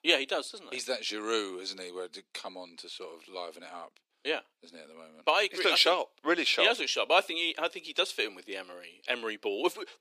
Yeah, he does, doesn't he? He's that Giroud, isn't he? Where to come on to sort of liven it up, yeah, isn't he? At the moment, but he sharp, think, really sharp. He has looked sharp, but I think he, I think he does fit in with the Emery, Emery ball. If